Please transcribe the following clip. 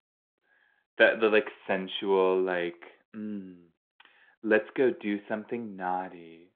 that the like sensual like mm, let's go do something naughty